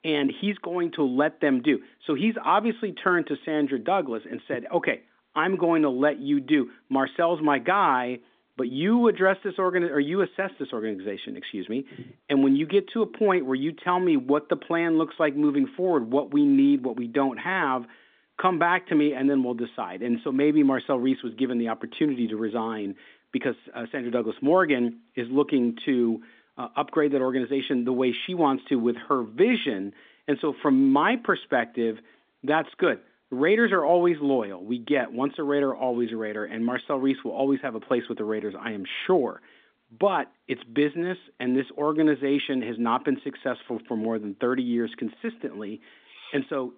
and he's going to let them do. So he's obviously turned to Sandra Douglas and said, okay, I'm going to let you do. Marcel's my guy. But you address this organization, or you assess this organization, excuse me. And when you get to a point where you tell me what the plan looks like moving forward, what we need, what we don't have, come back to me and then we'll decide. And so maybe Marcel Reese was given the opportunity to resign because uh, Sandra Douglas Morgan is looking to uh, upgrade that organization the way she wants to with her vision. And so, from my perspective, that's good. Raiders are always loyal. We get once a Raider, always a Raider. And Marcel Reese will always have a place with the Raiders, I am sure. But it's business and this organization has not been successful for more than 30 years consistently. And so